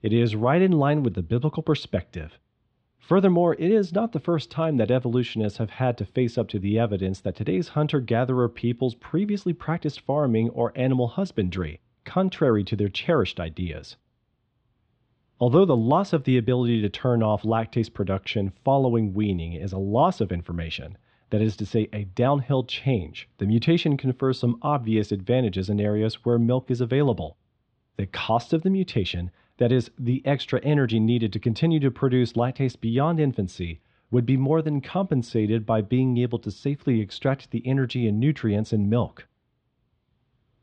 it is right in line with the biblical perspective. Furthermore, it is not the first time that evolutionists have had to face up to the evidence that today's hunter gatherer peoples previously practiced farming or animal husbandry, contrary to their cherished ideas. Although the loss of the ability to turn off lactase production following weaning is a loss of information, that is to say a downhill change the mutation confers some obvious advantages in areas where milk is available the cost of the mutation that is the extra energy needed to continue to produce lactase beyond infancy would be more than compensated by being able to safely extract the energy and nutrients in milk.